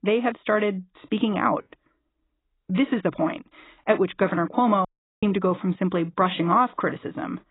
they have started speaking out. This is the point at which Governor Cuomo seemed to go from simply brushing off criticism